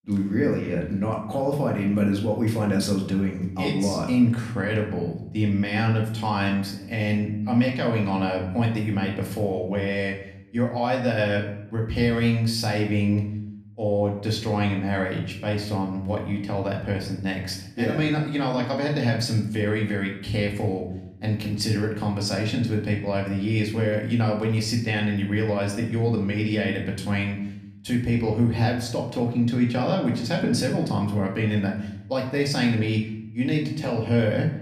really are not qualified in, but is what we find ourselves doing a it's lot. It's incredible the amount of times. And I'm echoing on a point that you made before where you're either repairing, saving, or destroying a marriage based on what you tell that person next. Yeah. And I mean, you know, like I've had to have some very, very careful and considerate conversations with people over the years where, you know, when you sit down and you realize that you're the mediator between two people who have stopped talking to each other, which has happened several times where I've been in the, like they're saying to me, you need to tell her